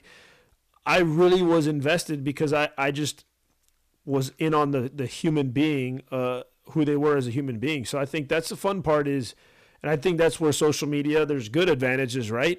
i really was invested because i i just was in on the the human being uh who they were as a human being so i think that's the fun part is and I think that's where social media, there's good advantages, right?